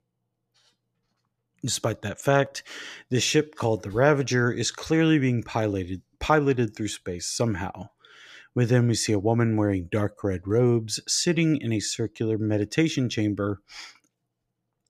Despite that fact, this ship called the Ravager is clearly being piloted. Piloted through space somehow, within we see a woman wearing dark red robes sitting in a circular meditation chamber,